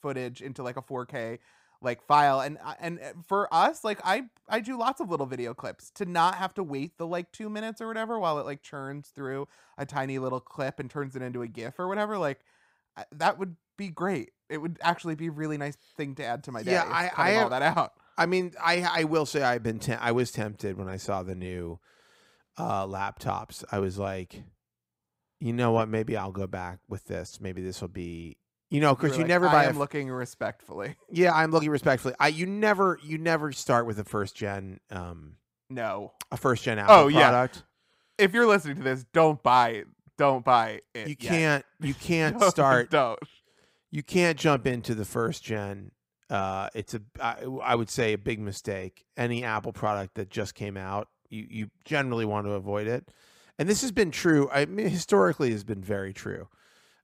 into like a 4k like file and and for us like i i do lots of little video clips to not have to wait the like two minutes or whatever while it like churns through a tiny little clip and turns it into a gif or whatever like that would be great it would actually be a really nice thing to add to my day yeah i i have that out i mean i i will say i've been te- i was tempted when i saw the new uh laptops i was like you know what? Maybe I'll go back with this. Maybe this will be. You know, because you, you like, never I buy. I'm looking respectfully. Yeah, I'm looking respectfully. I you never you never start with a first gen. um No, a first gen Apple oh, product. Yeah. If you're listening to this, don't buy. Don't buy it. You yet. can't. You can't no, start. Don't. You can't jump into the first gen. uh It's a. I would say a big mistake. Any Apple product that just came out, you you generally want to avoid it and this has been true I mean, historically has been very true